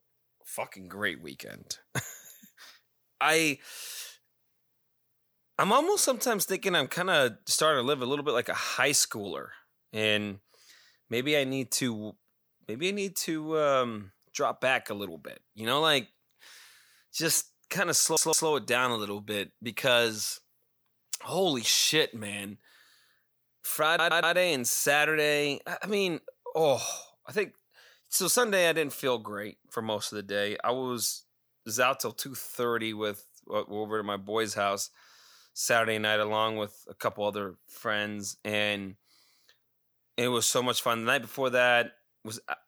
fucking great weekend. I, I'm almost sometimes thinking I'm kind of starting to live a little bit like a high schooler. And maybe I need to, maybe I need to um, drop back a little bit, you know, like just kind of slow it down a little bit because, holy shit, man! Friday and Saturday, I mean, oh, I think so. Sunday I didn't feel great for most of the day. I was, was out till two thirty with over to my boy's house Saturday night, along with a couple other friends and. It was so much fun. The night before that was